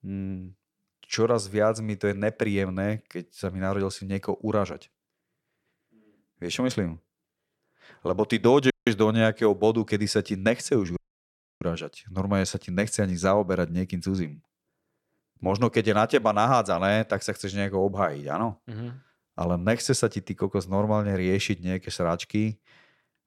hm, čoraz viac mi to je nepríjemné, keď sa mi narodil si niekoho uražať. Vieš, čo myslím? Lebo ty dojdeš do nejakého bodu, kedy sa ti nechce už uražať. Normálne sa ti nechce ani zaoberať niekým cudzím. Možno keď je na teba nahádzané, tak sa chceš nejako obhájiť, áno. Mm -hmm. Ale nechce sa ti ty kokos normálne riešiť nejaké sračky